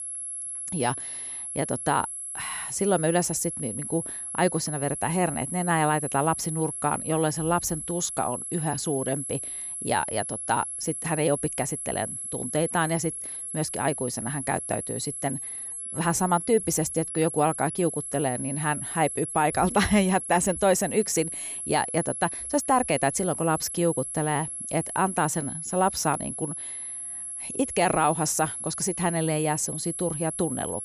Ja... Ja tota, silloin me yleensä sit niinku aikuisena vedetään herneet nenää ja laitetaan lapsi nurkkaan, jolloin sen lapsen tuska on yhä suurempi. Ja, ja tota, sitten hän ei opi käsittelemään tunteitaan ja sitten myöskin aikuisena hän käyttäytyy sitten Vähän samantyyppisesti, että kun joku alkaa kiukuttelemaan, niin hän häipyy paikalta ja jättää sen toisen yksin. Ja, ja tota, se olisi tärkeää, että silloin kun lapsi kiukuttelee, että antaa sen, se lapsaa niin kuin Itkeä rauhassa, koska sitten hänelle ei jää semmoisia turhia